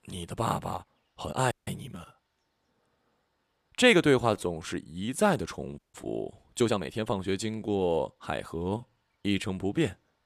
你的爸爸很爱你们。这个对话总是一再的重复，就像每天放学经过海河，一成不变